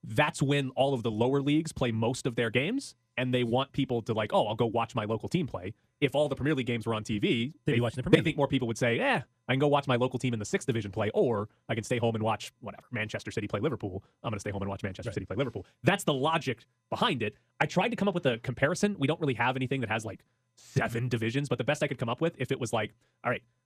that's when all of the lower leagues play most of their games and they want people to, like, oh, I'll go watch my local team play. If all the Premier League games were on TV, they'd they, be watching the Premier League. They think more people would say, eh, I can go watch my local team in the sixth division play or I can stay home and watch whatever Manchester City play Liverpool. I'm going to stay home and watch Manchester right. City play Liverpool. That's the logic behind it. I tried to come up with a comparison. We don't really have anything that has like seven, seven divisions, but the best I could come up with, if it was like, all right,